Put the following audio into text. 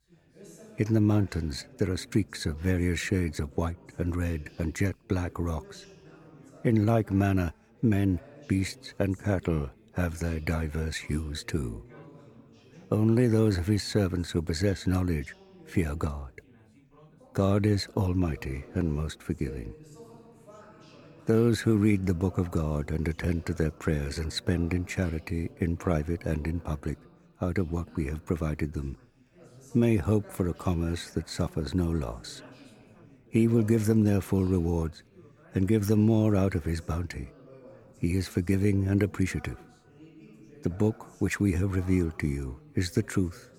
In the mountains there are streaks of various shades of white and red and jet black rocks. In like manner men, beasts, and cattle have their diverse hues too. Only those of his servants who possess knowledge fear God. God is almighty and most forgiving. Those who read the Book of God and attend to their prayers and spend in charity, in private and in public, out of what we have provided them, may hope for a commerce that suffers no loss. He will give them their full rewards, and give them more out of His bounty. He is forgiving and appreciative. The Book which we have revealed to you is the truth